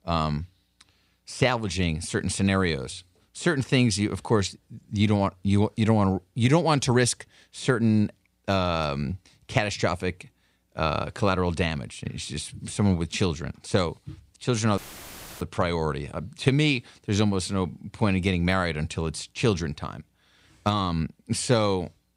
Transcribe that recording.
um, salvaging, certain scenarios, certain things. You, of course, you don't want you, you don't want to, you don't want to risk certain um, catastrophic uh, collateral damage. It's just someone with children, so children are the priority uh, to me there's almost no point in getting married until it's children time um, so